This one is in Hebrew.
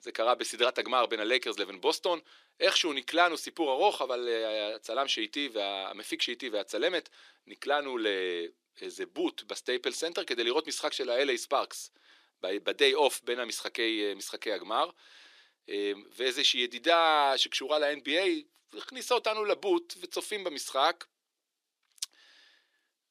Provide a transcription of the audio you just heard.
זה קרה בסדרת הגמר בין הלייקרס לבין בוסטון, איכשהו נקלענו, סיפור ארוך, אבל הצלם שאיתי, וה- המפיק שאיתי והצלמת, נקלענו לאיזה בוט בסטייפל סנטר כדי לראות משחק של ה-LA ספארקס ב-Day Off בין המשחקי משחקי הגמר, ואיזושהי ידידה שקשורה ל-NBA הכניסה אותנו לבוט וצופים במשחק.